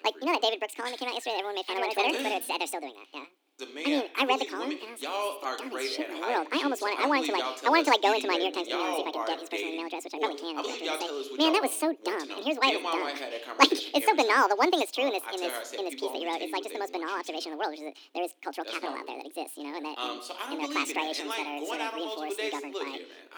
like you know that David Brooks column that came out yesterday that everyone made fun everyone of on Twitter, with Twitter, it's uh, they're still doing that, yeah i mean i read the column and i was like this is the dumbest shit in the world i almost wanted i wanted to like i wanted to like go into my new york times email and see if i could get his personal email address which i probably can in the directory and just say man that was so dumb and here's why it was dumb like it's so banal the one thing that's true in this in this in this piece that you wrote is like just the most banal observation in the world which is that there is cultural capital out there that exists you know and that and and there are class striations that are sort of reinforced and governed by